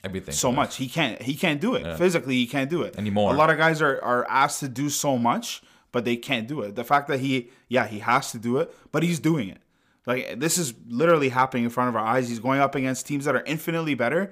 everything so nice. much. He can't. He can't do it yeah. physically. He can't do it anymore. A lot of guys are, are asked to do so much, but they can't do it. The fact that he, yeah, he has to do it, but he's doing it. Like this is literally happening in front of our eyes. He's going up against teams that are infinitely better.